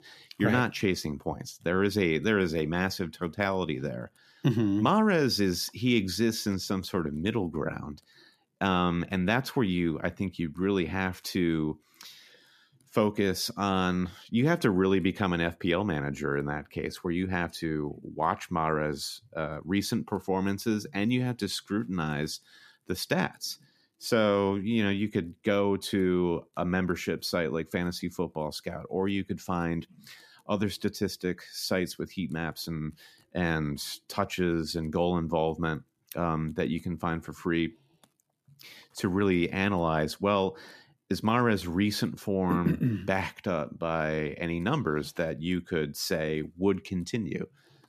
you're right. not chasing points there is a there is a massive totality there mm-hmm. mares is he exists in some sort of middle ground um, and that's where you, I think, you really have to focus on. You have to really become an FPL manager in that case, where you have to watch Mara's uh, recent performances, and you have to scrutinize the stats. So, you know, you could go to a membership site like Fantasy Football Scout, or you could find other statistic sites with heat maps and and touches and goal involvement um, that you can find for free to really analyze well is mara's recent form backed up by any numbers that you could say would continue